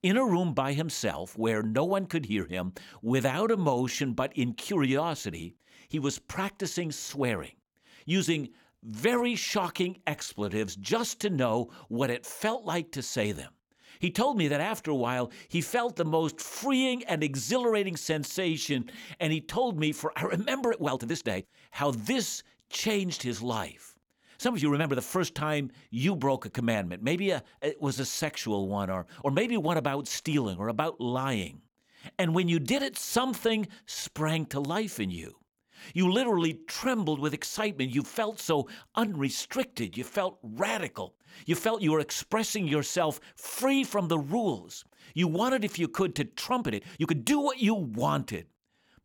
in a room by himself where no one could hear him without emotion but in curiosity he was practicing swearing using very shocking expletives just to know what it felt like to say them he told me that after a while he felt the most freeing and exhilarating sensation. And he told me, for I remember it well to this day, how this changed his life. Some of you remember the first time you broke a commandment. Maybe a, it was a sexual one, or, or maybe one about stealing or about lying. And when you did it, something sprang to life in you. You literally trembled with excitement. You felt so unrestricted. You felt radical. You felt you were expressing yourself free from the rules. You wanted if you could to trumpet it. You could do what you wanted.